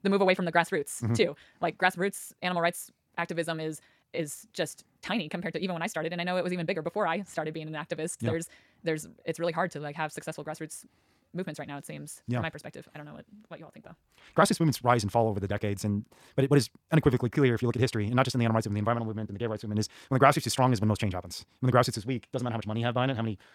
the move away from the grassroots mm-hmm. too like grassroots animal rights activism is is just tiny compared to even when i started and i know it was even bigger before i started being an activist yeah. there's there's it's really hard to like have successful grassroots movements right now it seems yeah from my perspective i don't know what what you all think though Grassroots movements rise and fall over the decades, and but it, what is unequivocally clear, if you look at history, and not just in the animal rights movement, the environmental movement, and the gay rights movement, is when the grassroots is strong, is when most change happens. When the grassroots is weak, it doesn't matter how much money you have behind it, how many